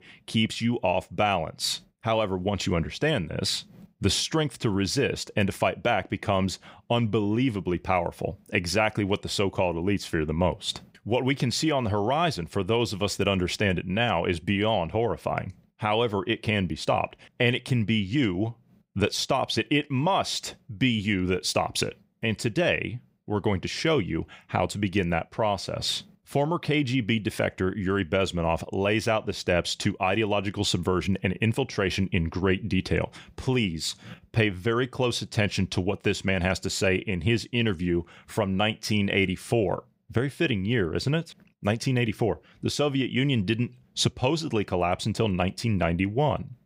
keeps you off balance. However, once you understand this, the strength to resist and to fight back becomes unbelievably powerful, exactly what the so called elites fear the most. What we can see on the horizon for those of us that understand it now is beyond horrifying. However, it can be stopped, and it can be you that stops it. It must be you that stops it. And today, we're going to show you how to begin that process. Former KGB defector Yuri Bezmenov lays out the steps to ideological subversion and infiltration in great detail. Please pay very close attention to what this man has to say in his interview from 1984. Very fitting year, isn't it? 1984. The Soviet Union didn't supposedly collapse until 1991.